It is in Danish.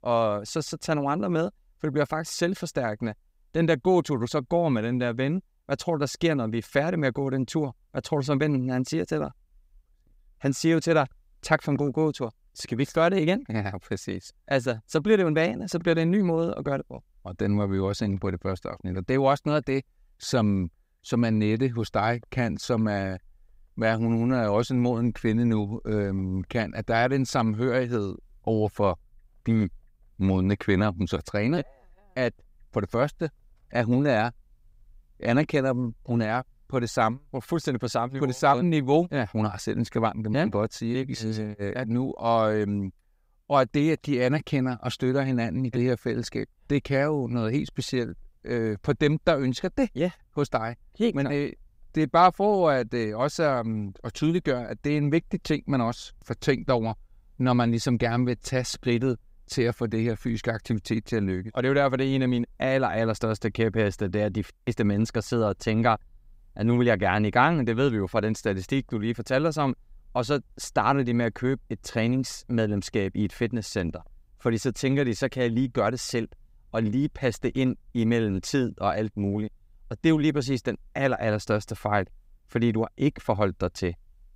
og så, så tager nogle andre med, for det bliver faktisk selvforstærkende. Den der gode tur, du så går med den der ven, hvad tror du, der sker, når vi er færdige med at gå den tur? Hvad tror du, som ven, han siger til dig? Han siger jo til dig, tak for en god gode tur. Skal vi ikke gøre det igen? Ja, præcis. Altså, så bliver det jo en vane, så bliver det en ny måde at gøre det på. Og den var vi jo også inde på i det første aften. Og det er jo også noget af det, som, som er hos dig kan, som er, hvad hun, nu, er også en moden kvinde nu øhm, kan, at der er den samhørighed over for de, modende kvinder, hun så har trænet, at for det første, at hun er, anerkender dem, hun er på det samme, på fuldstændig på samme niveau. På det samme niveau. Ja. Ja. hun har selv en skavang, det ja. kan man godt sige. Ikke? At nu, og, øhm, og, at det, at de anerkender og støtter hinanden i at det her fællesskab, det kan jo noget helt specielt for øh, dem, der ønsker det yeah. hos dig. Men, øh, det er bare for at, øh, også, um, at tydeliggøre, at det er en vigtig ting, man også får tænkt over, når man ligesom gerne vil tage skridtet til at få det her fysiske aktivitet til at lykkes. Og det er jo derfor, det er en af mine aller, allerstørste kæpheste, det er, at de fleste mennesker sidder og tænker, at nu vil jeg gerne i gang, det ved vi jo fra den statistik, du lige fortalte os om, og så starter de med at købe et træningsmedlemskab i et fitnesscenter. Fordi så tænker de, så kan jeg lige gøre det selv, og lige passe det ind imellem tid og alt muligt. Og det er jo lige præcis den aller, allerstørste fejl, fordi du har ikke forholdt dig til,